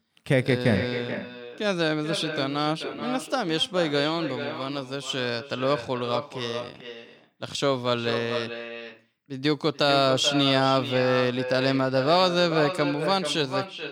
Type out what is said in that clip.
okay, כן. Okay, okay. uh, כן, זה איזושהי טענה ש... מן הסתם, יש בה היגיון, במובן הזה שאתה לא יכול רק uh, לחשוב על uh, בדיוק אותה שנייה ולהתעלם מהדבר הזה, וכמובן שזה,